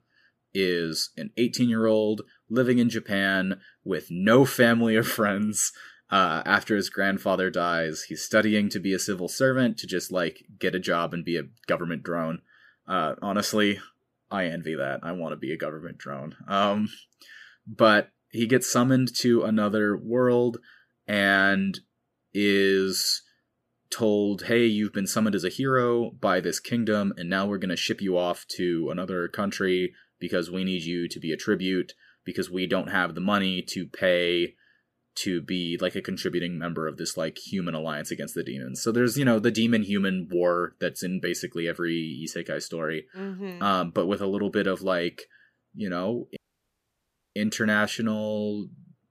is an 18 year old living in Japan with no family or friends. Uh, after his grandfather dies, he's studying to be a civil servant to just like get a job and be a government drone. Uh, honestly, I envy that. I want to be a government drone. Um, but he gets summoned to another world and is. Told, hey, you've been summoned as a hero by this kingdom, and now we're going to ship you off to another country because we need you to be a tribute because we don't have the money to pay to be like a contributing member of this like human alliance against the demons. So there's, you know, the demon human war that's in basically every Isekai story, mm-hmm. um, but with a little bit of like, you know, international